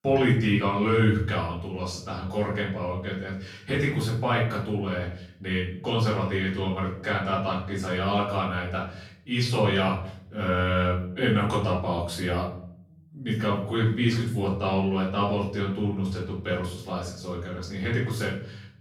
politiikan löyhkä on tulossa tähän korkeimpaan oikeuteen. Et heti kun se paikka tulee, niin konservatiivituomarit kääntää takkinsa ja alkaa näitä isoja ö, ennakkotapauksia mitkä on 50 vuotta ollut, että abortti on tunnustettu perustuslaiseksi oikeudeksi, niin heti kun se